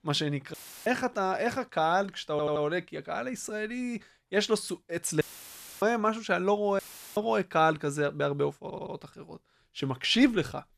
מה שנקרא. איך, אתה, איך הקהל, כשאתה עולה, כי הקהל הישראלי, יש לו, אצלך רואה משהו שאני לא רואה, לא רואה קהל כזה בהרבה הופעות אחרות, שמקשיב לך,